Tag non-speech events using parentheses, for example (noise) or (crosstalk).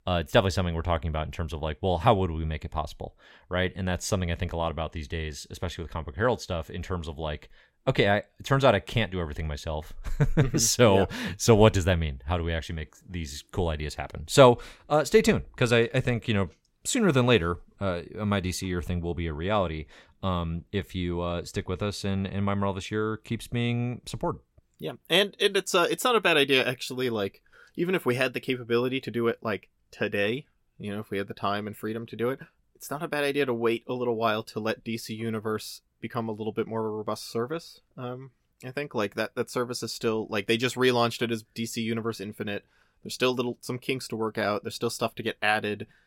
uh, it's definitely something we're talking about in terms of like well how would we make it possible right and that's something i think a lot about these days especially with comic Book herald stuff in terms of like okay I, it turns out i can't do everything myself (laughs) so (laughs) yeah. so what does that mean how do we actually make these cool ideas happen so uh, stay tuned because I, I think you know sooner than later uh, my dc year thing will be a reality um, if you uh, stick with us and, and my morale this year keeps being supported yeah and, and it's uh, it's not a bad idea actually like even if we had the capability to do it like today you know if we had the time and freedom to do it it's not a bad idea to wait a little while to let dc universe become a little bit more of a robust service um, i think like that, that service is still like they just relaunched it as dc universe infinite there's still little some kinks to work out there's still stuff to get added